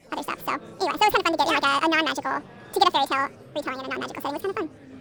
other stuff so anyway so it was kind of fun to get yeah. in like a, a non-magical to get a fairy tale retelling in a non-magical setting was kind of fun